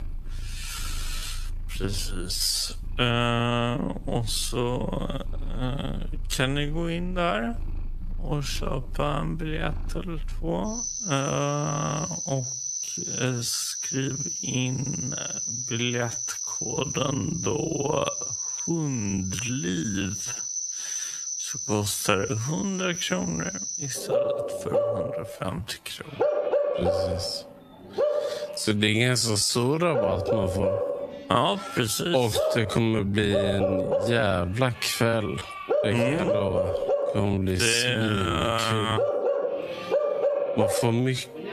Precis. Och så kan ni gå in där och köpa en biljett eller två. Och skriv in biljettkoden då Hundliv. Så kostar det 100 kronor istället för 150 kronor. Precis. Så det är en ganska stor rabatt man får. Ja, precis. Och det kommer bli en jävla kväll. Det kan mm. kommer bli det, svin- kul. Man får